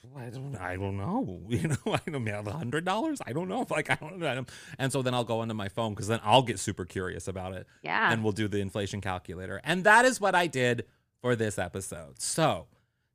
I don't I don't know. You know, I don't mean a hundred dollars. I don't know. Like I don't know. And so then I'll go into my phone because then I'll get super curious about it. Yeah. And we'll do the inflation calculator. And that is what I did for this episode. So